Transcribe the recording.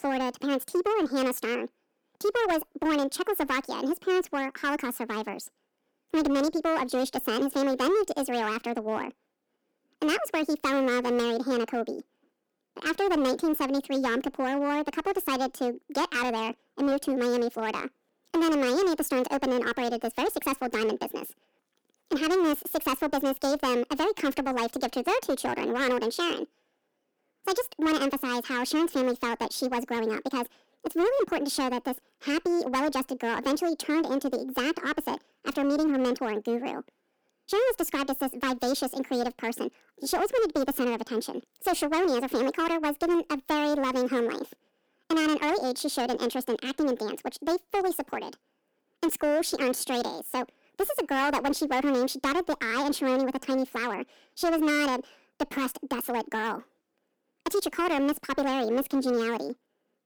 to parents Tibor and Hannah Stern. Tibor was born in Czechoslovakia, and his parents were Holocaust survivors. Like many people of Jewish descent, his family then moved to Israel after the war, and that was where he fell in love and married Hannah Kobe. But after the 1973 Yom Kippur War, the couple decided to get out of there and move to Miami, Florida. And then in Miami, the Stearns opened and operated this very successful diamond business. And having this successful business gave them a very comfortable life to give to their two children, Ronald and Sharon. So I just want to emphasize how Sharon's family felt that she was growing up because it's really important to show that this. Happy, well adjusted girl eventually turned into the exact opposite after meeting her mentor and guru. Sharon was described as this vivacious and creative person. She always wanted to be the center of attention. So, Sharoni, as her family called her, was given a very loving home life. And at an early age, she showed an interest in acting and dance, which they fully supported. In school, she earned straight A's. So, this is a girl that when she wrote her name, she dotted the I and Sharoni with a tiny flower. She was not a depressed, desolate girl. A teacher called her Miss Popularity, Miss Congeniality.